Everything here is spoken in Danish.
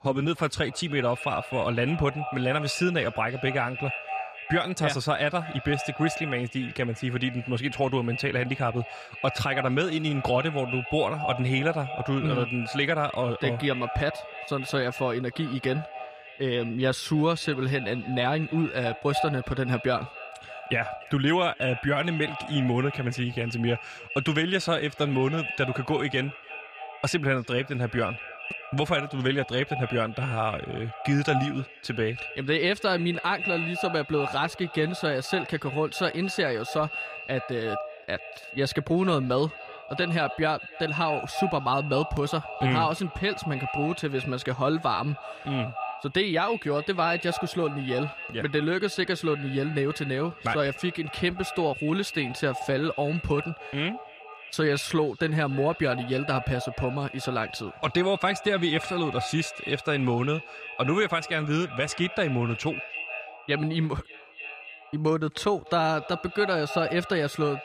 hoppe ned fra 3-10 meter op for at lande på den, men lander ved siden af og brækker begge ankler. Bjørnen tager ja. sig så af dig i bedste grizzly man stil kan man sige, fordi den måske tror, du er mentalt handicappet, og trækker dig med ind i en grotte, hvor du bor der, og den heler dig, og du, mm. og du og den slikker dig. Og, og... Det giver mig pat, sådan så jeg får energi igen. Øhm, jeg suger simpelthen en næring ud af brysterne på den her bjørn. Ja, du lever af bjørnemælk i en måned, kan man sige, igen, mere. Og du vælger så efter en måned, da du kan gå igen, og simpelthen at dræbe den her bjørn. Hvorfor er det, du vælger at dræbe den her bjørn, der har øh, givet dig livet tilbage? Jamen det er efter, at mine ankler ligesom er blevet raske igen, så jeg selv kan gå rundt, så indser jeg jo så, at, øh, at jeg skal bruge noget mad. Og den her bjørn, den har jo super meget mad på sig. Den mm. har også en pels, man kan bruge til, hvis man skal holde varmen. Mm. Så det jeg jo gjorde, det var, at jeg skulle slå den ihjel. Ja. Men det lykkedes sikkert at slå den ihjel næv til næv, så jeg fik en kæmpe stor rullesten til at falde oven på den. Mm. Så jeg slog den her morbjørn ihjel, der har passet på mig i så lang tid. Og det var faktisk der, vi efterlod dig sidst, efter en måned. Og nu vil jeg faktisk gerne vide, hvad skete der i måned to? Jamen i, må... I måned to, der, der begynder jeg så, efter jeg slået